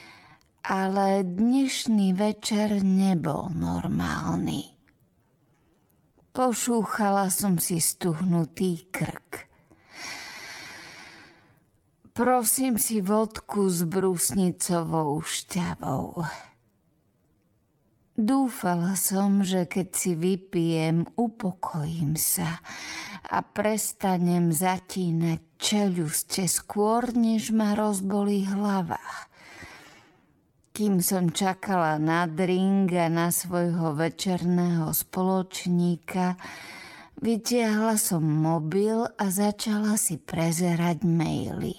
Ale dnešný večer nebol normálny. Pošúchala som si stuhnutý krk. Prosím si vodku s brusnicovou šťavou. Dúfala som, že keď si vypijem, upokojím sa a prestanem zatínať čelu ste skôr, než ma rozbolí hlava. Kým som čakala na drink a na svojho večerného spoločníka, vytiahla som mobil a začala si prezerať maily.